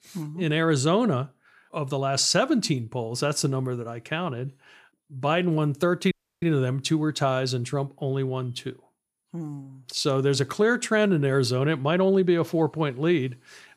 In Arizona, of the last 17 polls, that's the number that I counted, Biden won 13 of them, two were ties and Trump only won two. Mm. So there's a clear trend in Arizona. It might only be a four point lead,